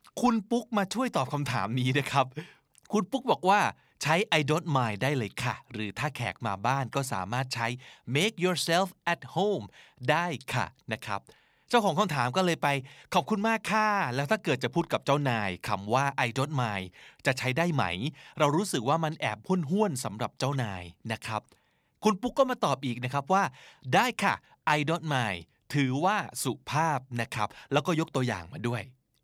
คุณปุ๊กมาช่วยตอบคาถามนี้นะครับคุณปุ๊กบอกว่าใช้ I don't mind ได้เลยค่ะหรือถ้าแขกมาบ้านก็สามารถใช้ Make yourself at home ได้ค่ะนะครับเจ้าของข้อถามก็เลยไปขอบคุณมากค่ะแล้วถ้าเกิดจะพูดกับเจ้านายคำว่า I don't mind จะใช้ได้ไหมเรารู้สึกว่ามันแอบหุ่นๆสำหรับเจ้านายนะครับคุณปุ๊กก็มาตอบอีกนะครับว่าได้ค่ะ I don't mind ถือว่าสุภาพนะครับแล้วก็ยกตัวอย่างมาด้วย